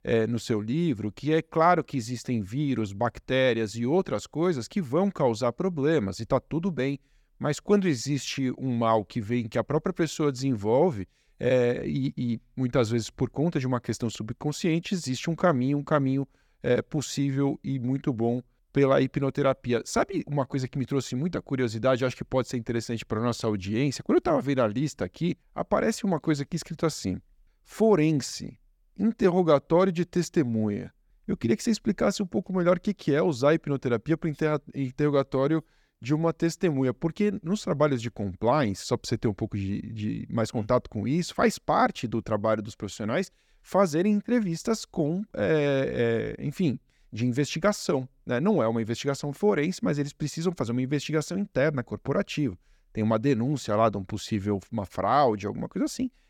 é, no seu livro que é claro que existem vírus bactérias e outras coisas que vão causar problemas e está tudo bem mas quando existe um mal que vem, que a própria pessoa desenvolve, é, e, e muitas vezes por conta de uma questão subconsciente, existe um caminho, um caminho é, possível e muito bom pela hipnoterapia. Sabe uma coisa que me trouxe muita curiosidade, acho que pode ser interessante para a nossa audiência? Quando eu estava vendo a lista aqui, aparece uma coisa aqui escrito assim: forense interrogatório de testemunha. Eu queria que você explicasse um pouco melhor o que é usar a hipnoterapia para interrogatório. De uma testemunha, porque nos trabalhos de compliance, só para você ter um pouco de de mais contato com isso, faz parte do trabalho dos profissionais fazerem entrevistas com, enfim, de investigação. né? Não é uma investigação forense, mas eles precisam fazer uma investigação interna corporativa. Tem uma denúncia lá de um possível fraude, alguma coisa assim.